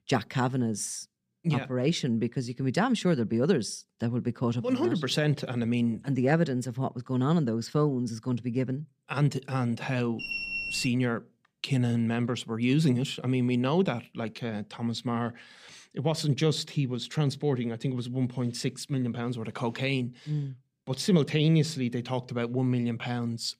Jack kavanagh's yeah. operation, because you can be damn sure there'll be others that will be caught up 100%. And I mean, and the evidence of what was going on on those phones is going to be given. And, and how senior Kinnan members were using it. I mean, we know that, like uh, Thomas Marr, it wasn't just he was transporting, I think it was 1.6 million pounds worth of cocaine. Mm. But simultaneously, they talked about 1 million pounds